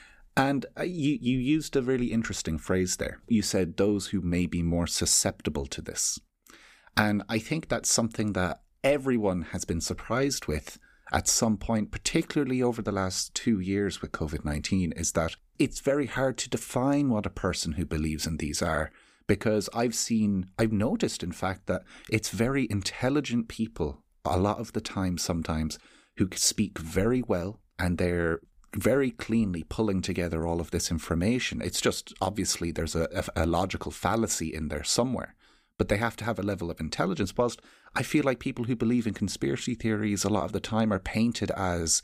And you you used a really interesting phrase there. You said, "Those who may be more susceptible to this," and I think that's something that everyone has been surprised with. At some point, particularly over the last two years with COVID 19, is that it's very hard to define what a person who believes in these are. Because I've seen, I've noticed, in fact, that it's very intelligent people a lot of the time, sometimes, who speak very well and they're very cleanly pulling together all of this information. It's just obviously there's a, a logical fallacy in there somewhere. But they have to have a level of intelligence. Whilst I feel like people who believe in conspiracy theories a lot of the time are painted as